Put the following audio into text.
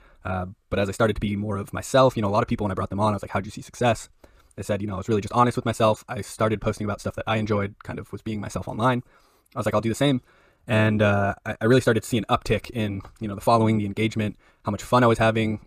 Uh, but as I started to be more of myself, you know, a lot of people when I brought them on, I was like, how'd you see success? they said you know i was really just honest with myself i started posting about stuff that i enjoyed kind of was being myself online i was like i'll do the same and uh, I, I really started to see an uptick in you know the following the engagement how much fun i was having